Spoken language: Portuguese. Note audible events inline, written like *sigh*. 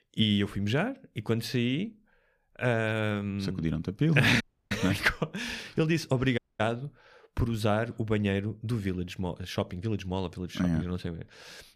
e eu fui mejar, e quando saí... Um... Sacudiram-te a pelo, é? *laughs* Ele disse, obrigado... Por usar o banheiro do Village Mall, Shopping, Village Mall, Village Shopping, yeah. eu não sei bem.